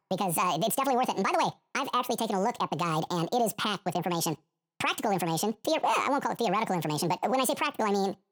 because uh, it's definitely worth it and by the way i've actually taken a look at the guide and it is packed with information Practical information. The, yeah, I won't call it theoretical information, but when I say practical, I mean